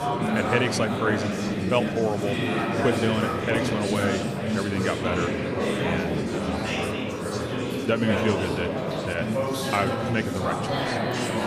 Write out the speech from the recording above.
had headaches like crazy felt horrible he quit doing it headaches went away everything got better and um, that made me feel good that that i was making the right choice